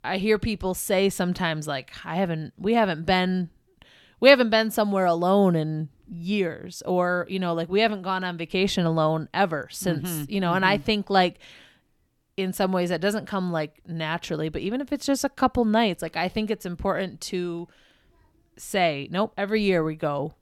I hear people say sometimes, like I haven't. We haven't been, we haven't been somewhere alone in years. Or you know, like we haven't gone on vacation alone ever since. Mm-hmm. You know, mm-hmm. and I think like, in some ways, that doesn't come like naturally. But even if it's just a couple nights, like I think it's important to. Say, nope, every year we go